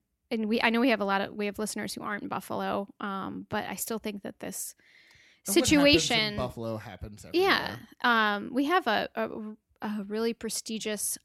and we, I know we have a lot of, we have listeners who aren't in Buffalo, um, but I still think that this and situation. What happens in Buffalo happens everywhere. Yeah. Um, we have a, a, a really prestigious